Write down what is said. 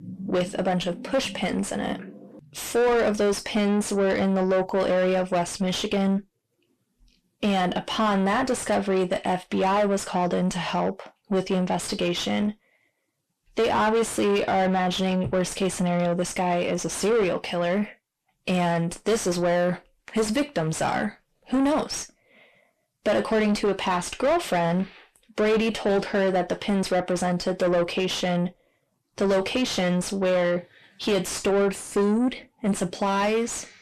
with a bunch of push pins in it. four of those pins were in the local area of west michigan and upon that discovery the fbi was called in to help with the investigation they obviously are imagining worst case scenario this guy is a serial killer and this is where his victims are who knows but according to a past girlfriend brady told her that the pins represented the location the locations where he had stored food and supplies